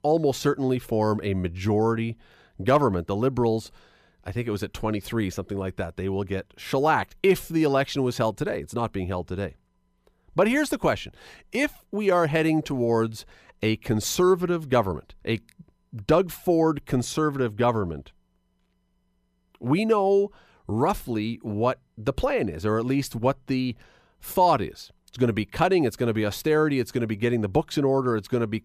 almost certainly form a majority government. The Liberals, I think it was at 23, something like that, they will get shellacked if the election was held today. It's not being held today. But here's the question if we are heading towards a conservative government, a Doug Ford conservative government. We know roughly what the plan is, or at least what the thought is. It's going to be cutting, it's going to be austerity, it's going to be getting the books in order. It's going to be